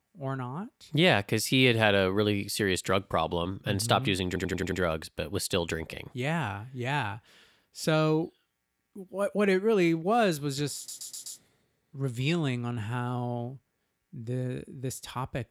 or not yeah because he had had a really serious drug problem and mm-hmm. stopped using drugs but was still drinking yeah yeah so what, what it really was was just revealing on how the this topic